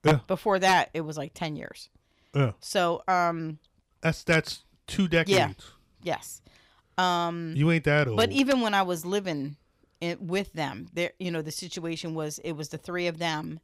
yeah. before that it was like 10 years. Yeah. So, um that's, that's two decades. Yeah. Yes. Um, you ain't that old. But even when I was living in, with them, there you know, the situation was it was the three of them